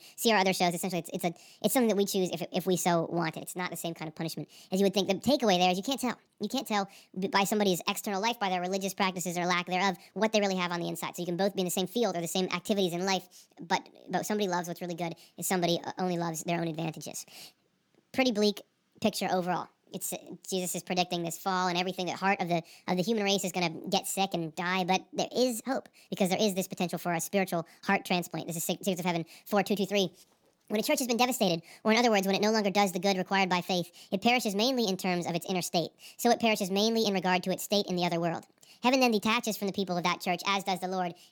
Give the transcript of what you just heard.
see our other shows. Essentially, it's it's a it's something that we choose if it, if we so want it. It's not the same kind of punishment as you would think. The takeaway there is you can't tell you can't tell by somebody's external life, by their religious practices or lack thereof, what they really have on the inside. So you can both be in the same field or the same activities in life, but. But somebody loves what's really good. and somebody only loves their own advantages? Pretty bleak picture overall. It's Jesus is predicting this fall and everything. The heart of the of the human race is going to get sick and die. But there is hope because there is this potential for a spiritual heart transplant. This is Secrets of Heaven four two two three. When a church has been devastated, or in other words, when it no longer does the good required by faith, it perishes mainly in terms of its inner state. So it perishes mainly in regard to its state in the other world. Heaven then detaches from the people of that church, as does the Lord,